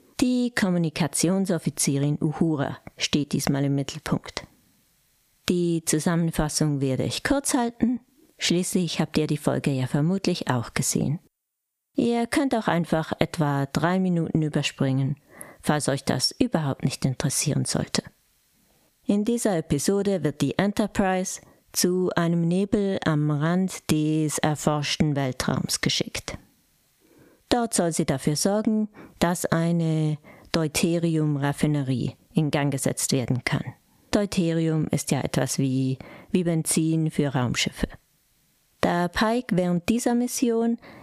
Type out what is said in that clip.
die Kommunikationsoffizierin Uhura steht diesmal im Mittelpunkt. Die Zusammenfassung werde ich kurz halten, schließlich habt ihr die Folge ja vermutlich auch gesehen. Ihr könnt auch einfach etwa drei Minuten überspringen. Falls euch das überhaupt nicht interessieren sollte. In dieser Episode wird die Enterprise zu einem Nebel am Rand des erforschten Weltraums geschickt. Dort soll sie dafür sorgen, dass eine Deuterium-Raffinerie in Gang gesetzt werden kann. Deuterium ist ja etwas wie, wie Benzin für Raumschiffe. Da Pike während dieser Mission